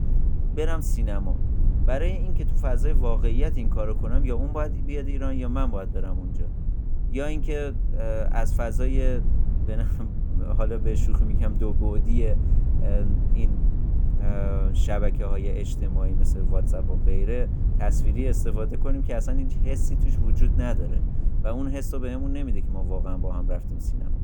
برم سینما برای اینکه تو فضای واقعیت این کارو کنم یا اون باید بیاد ایران یا من باید برم اونجا یا اینکه از فضای حالا به شوخی میگم دو بعدی این شبکه های اجتماعی مثل واتساپ و غیره تصویری استفاده کنیم که اصلا هیچ حسی توش وجود نداره و اون رو بهمون نمیده که ما واقعا با هم رفتیم سینما